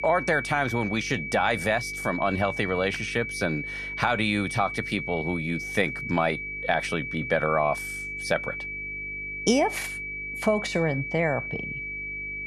aren't there times when we should divest from unhealthy relationships, and how do you talk to people who you think might actually be better off separate If folks are in therapy